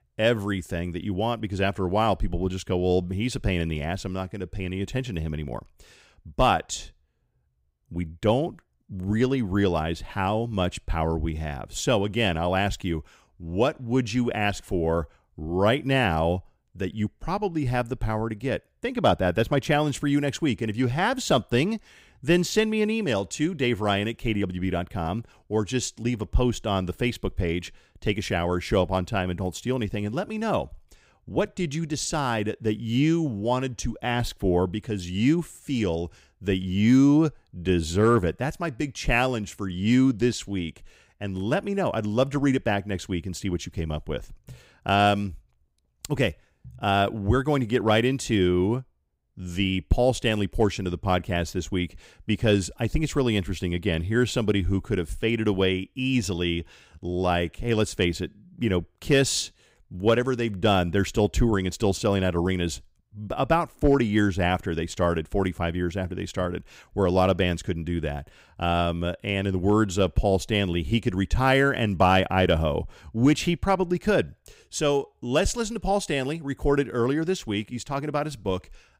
everything that you want because after a while, people will just go, "Well, he's a pain in the ass. I'm not going to pay any attention to him anymore." But we don't. Really realize how much power we have. So, again, I'll ask you what would you ask for right now that you probably have the power to get? Think about that. That's my challenge for you next week. And if you have something, then send me an email to dave ryan at kdwb.com or just leave a post on the Facebook page. Take a shower, show up on time, and don't steal anything, and let me know. What did you decide that you wanted to ask for because you feel that you deserve it? That's my big challenge for you this week. And let me know. I'd love to read it back next week and see what you came up with. Um, okay. Uh, we're going to get right into the Paul Stanley portion of the podcast this week because I think it's really interesting. Again, here's somebody who could have faded away easily. Like, hey, let's face it, you know, kiss. Whatever they've done, they're still touring and still selling at arenas about 40 years after they started, 45 years after they started, where a lot of bands couldn't do that. Um, and in the words of Paul Stanley, he could retire and buy Idaho, which he probably could. So let's listen to Paul Stanley recorded earlier this week. He's talking about his book,